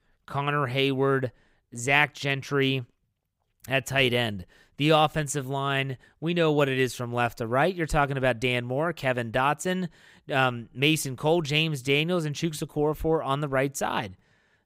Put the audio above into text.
Connor Hayward, Zach Gentry. At tight end, the offensive line. We know what it is from left to right. You're talking about Dan Moore, Kevin Dotson, um, Mason Cole, James Daniels, and Chukwukora for on the right side.